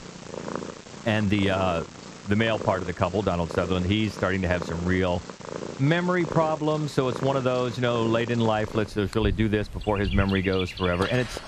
And the uh, the male part of the couple, Donald Sutherland, he's starting to have some real memory problems. So it's one of those, you know, late in life, let's just really do this before his memory goes forever. And it's